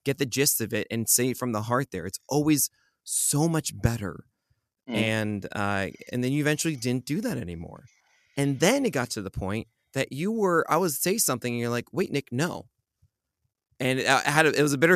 get the gist of it, and say it from the heart. There, it's always so much better. Mm. And uh, and then you eventually didn't do that anymore. And then it got to the point that you were. I would say something, and you are like, "Wait, Nick, no." And it, I had a, it was a